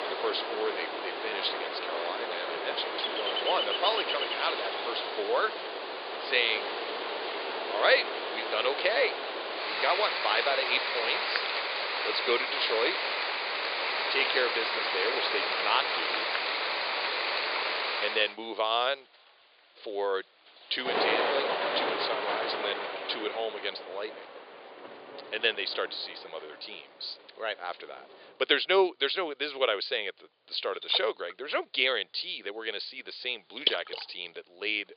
The first four they they finished against Carolina and I mentioned 2-1 one, and 1. They're probably coming mm-hmm. out of that first four saying all right, we've done okay. We've got what five out of eight points. Let's go to Detroit. Take care of business there, which they did not do, and then move on for two in Tampa, two in Sunrise, and then two at home against the Lightning, and then they start to see some other teams right after that. But there's no, there's no. This is what I was saying at the, the start of the show, Greg. There's no guarantee that we're going to see the same Blue Jackets team that laid